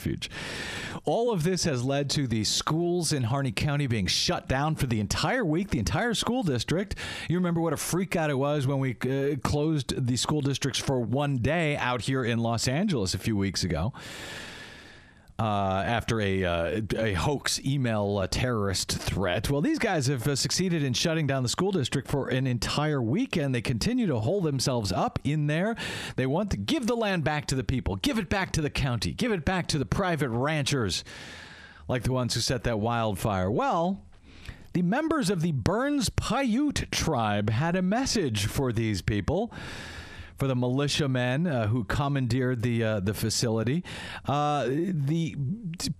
all of this has led to the schools in harney county being shut down for the entire week the entire school district you remember what a freak out it was when we uh, closed the school districts for one day out here in los angeles a few weeks ago uh, after a, uh, a hoax email uh, terrorist threat, well, these guys have uh, succeeded in shutting down the school district for an entire week, and they continue to hold themselves up in there. They want to give the land back to the people, give it back to the county, give it back to the private ranchers, like the ones who set that wildfire. Well, the members of the Burns Paiute Tribe had a message for these people, for the militiamen uh, who commandeered the uh, the facility. Uh, the